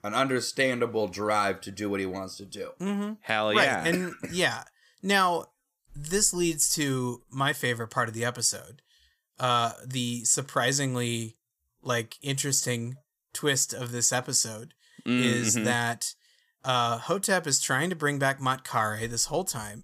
an understandable drive to do what he wants to do. Mm-hmm. Hell right. yeah, and yeah, now this leads to my favorite part of the episode uh the surprisingly like interesting twist of this episode mm-hmm. is that uh hotep is trying to bring back Matkari this whole time